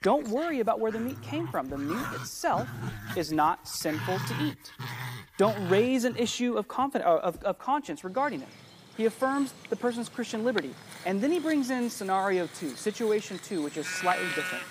don't worry about where the meat came from. The meat itself is not sinful to eat. Don't raise an issue of, confidence, or of, of conscience regarding it. He affirms the person's Christian liberty. And then he brings in scenario two, situation two, which is slightly different.